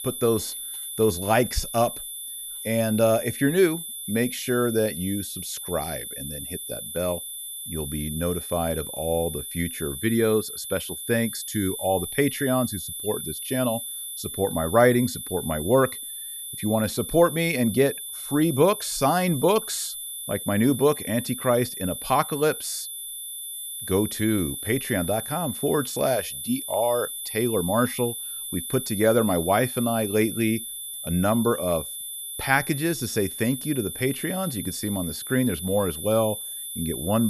Put those those likes up. And uh, if you're new. Make sure that you subscribe and then hit that bell. You'll be notified of all the future videos. A special thanks to all the Patreons who support this channel, support my writing, support my work. If you want to support me and get free books, signed books like my new book Antichrist in Apocalypse, go to Patreon.com forward slash Dr. Taylor Marshall. We've put together, my wife and I, lately a number of packages to say thank you to the patreons you can see them on the screen there's more as well you can get one